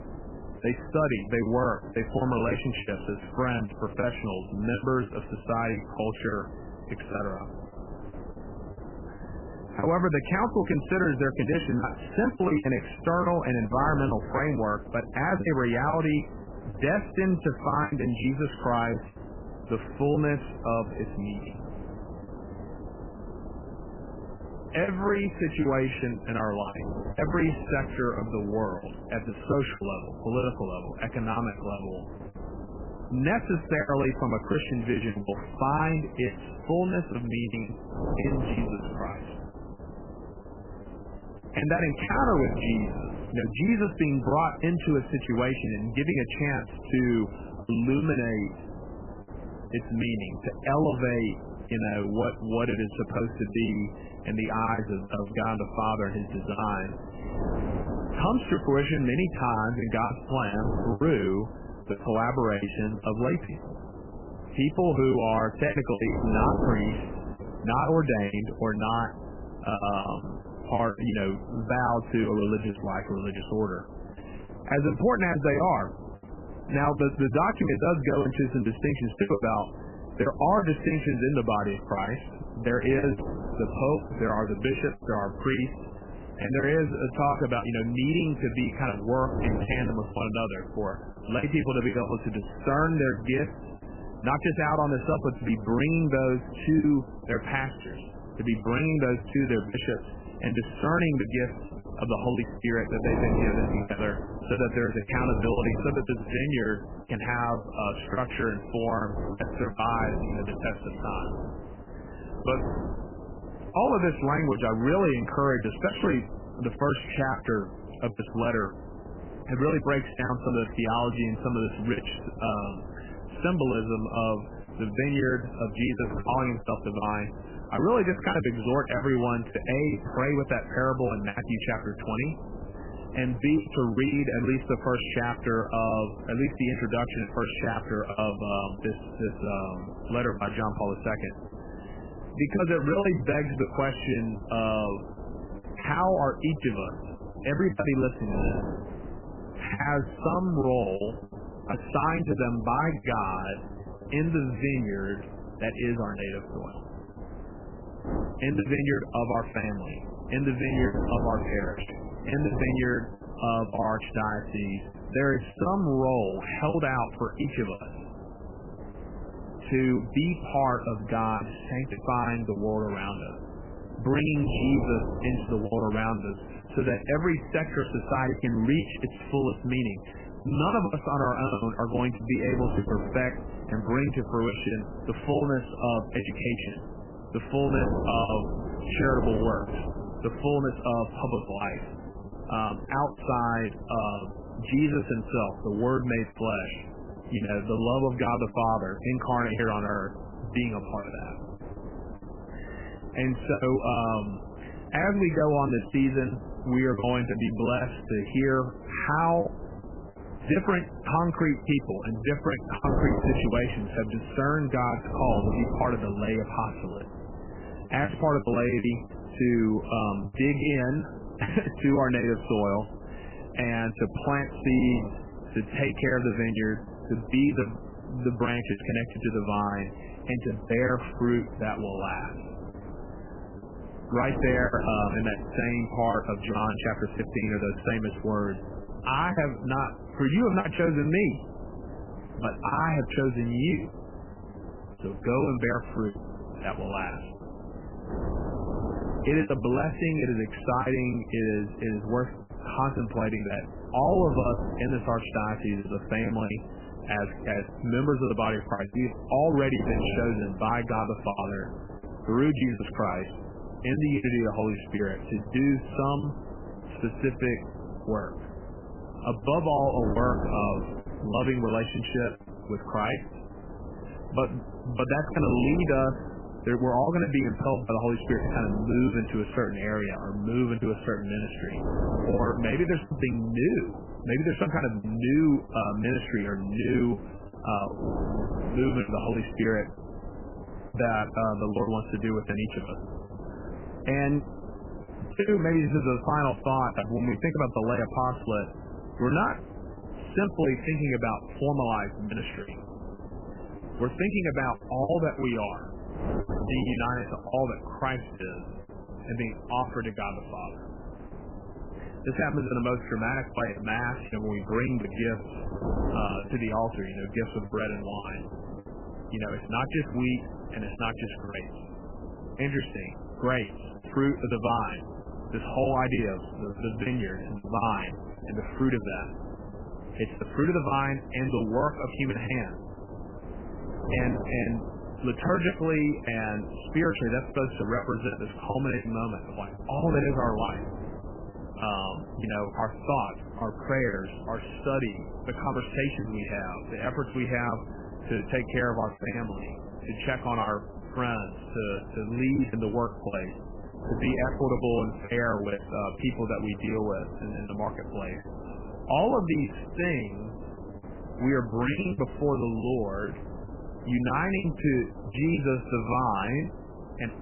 They study, they work, they form relationships as friends, professionals, members of society, culture, etc. However, the council considers their condition not simply an external and environmental framework, but as a reality destined to find in Jesus Christ the fullness of its meeting. Every situation in our life, every sector of the world at the social level, political level, economic level, necessarily from a Christian vision will find its fullness of meaning in Jesus Christ. And that encounter with Jesus, you know, Jesus being brought into a situation and giving a chance to illuminate its meaning, to elevate you know what what it is supposed to be in the eyes of of God the Father and his design comes to fruition many times in God's plan through the collaboration of lay people people who are technically not priests not ordained or not um part you know vowed to a religious life or religious order as important as they are now the the document does go into some distinctions too about there are distinctions in the body of Christ. There is the pope, there are the bishops, there are priests, and there is a talk about, you know, needing to be kind of work in tandem with one another for lay people to be able to discern their gifts, not just out on their self but to be bringing those to their pastors, to be bringing those to their bishops and discerning the gifts of the holy spirit that they've been given together so that there's accountability and so that this vineyard can have a structure and form that survives you know the test of time but all of this language i really encourage especially the first chapter of this letter it really breaks down some of the theology and some of this rich um, symbolism of the vineyard of jesus calling himself divine i really just kind of exhort everyone to a pray with that parable in matthew chapter 20 and b to read at least the first chapter of at least the introduction and first chapter of um, this this um, letter by john paul ii because it really begs the question of how are each of us everybody listening to this has some role assigned to them by god in the vineyard that is our native soil in the vineyard of our family, in the vineyard of our parish, in the vineyard of our archdiocese, there is some role held out for each of us to be part of God sanctifying the world around us, bringing Jesus into the world around us so that every sector of society can reach its fullest meaning. None of us on our own are going to be able to perfect and bring to fruition the fullness of education the fullness of charitable works, the fullness of public life um, outside of jesus himself, the word made flesh, you know, the love of god the father incarnate here on earth being a part of that. and so um, as we go on this season, we are going to be blessed to hear how different concrete people in different concrete situations have discerned god's call to be part of the lay apostolate. As part of the laity, to um, dig in to our native soil and to plant seeds, to take care of the vineyard, to be the, the branches connected to the vine, and to bear fruit that will last. Right there um, in that same part of John chapter 15 are those famous words I have not, for you have not chosen me, but I have chosen you. So go and bear fruit that will last. It is a blessing, it is exciting, it is it is worth contemplating that all of us in this archdiocese as a family as as members of the body of Christ, we've already been chosen by God the Father through Jesus Christ in the unity of the Holy Spirit to do some specific work. Above all a work of loving relationship with Christ. But but that's going to lead us we're all going to be impelled by the holy spirit to kind of move into a certain area or move into a certain ministry or maybe there's something new maybe there's some kind of new uh, ministry or new uh, movement of the holy spirit that uh, the lord wants to do within each of us and two maybe this is a final thought of when we think about the lay apostolate we're not simply thinking about formalized ministry we're thinking about all that we are being united to all that Christ is, and being offered to God the Father. This happens in a most dramatic way at Mass. You know, when we bring the gifts uh, to the altar. You know, gifts of bread and wine. You know, it's not just wheat, and it's not just grapes. Interesting grapes, fruit of the vine. This whole idea of the the vineyard and the vine and the fruit of that. It's the fruit of the vine and the work of human hands. And and. Liturgically and spiritually, that's supposed to represent this culminating moment of like all that is our life. Um, you know, our thoughts, our prayers, our study, the conversations we have, the efforts we have to take care of our family, to check on our friends, to, to lead in the workplace, to be equitable and fair with uh, people that we deal with in, in the marketplace. All of these things we are bringing before the Lord. Uniting to Jesus the Vine and